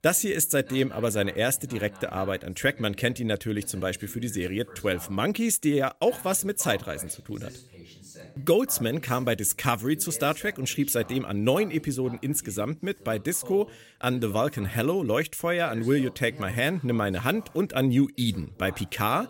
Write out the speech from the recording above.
Das hier ist seitdem aber seine erste direkte Arbeit an Track. Man kennt ihn natürlich zum Beispiel für die Serie 12 Monkeys, die ja auch was mit Zeitreisen zu tun hat. Goldsman kam bei Discovery zu Star Trek und schrieb seitdem an neun Episoden insgesamt mit, bei Disco, an The Vulcan Hello, Leuchtfeuer, an Will You Take My Hand, Nimm Meine Hand und an New Eden, bei Picard,